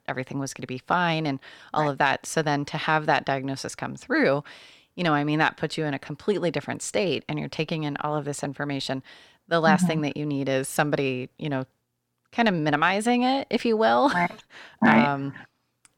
everything was going to be fine and all right. of that. So then to have that diagnosis come through, you know, I mean, that puts you in a completely different state and you're taking in all of this information. The last mm-hmm. thing that you need is somebody, you know, kind of minimizing it, if you will. Right. um, right.